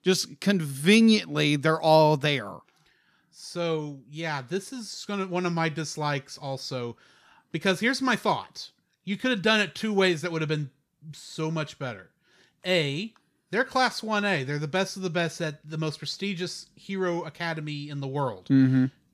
just conveniently they're all there so yeah this is gonna one of my dislikes also because here's my thought you could have done it two ways that would have been so much better a they're class one A. They're the best of the best at the most prestigious hero academy in the world.